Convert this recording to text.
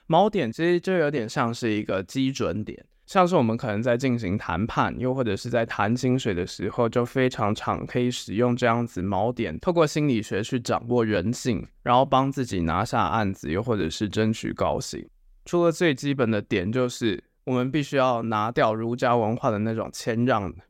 锚点其实就有点像是一个基准点，像是我们可能在进行谈判，又或者是在谈薪水的时候，就非常常可以使用这样子锚点，透过心理学去掌握人性，然后帮自己拿下案子，又或者是争取高薪。除了最基本的点，就是我们必须要拿掉儒家文化的那种谦让